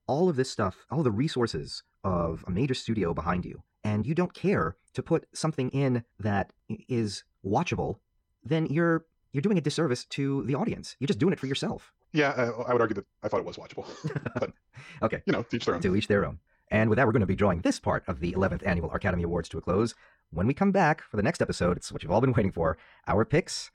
all of this stuff all of the resources of a major studio behind you and you don't care to put something in that is watchable then you're you're doing a disservice to the audience you're just doing it for yourself yeah uh, i would argue that i thought it was watchable but okay you know to each their own to each their own and with that we're going to be drawing this part of the 11th annual academy awards to a close when we come back for the next episode it's what you've all been waiting for our picks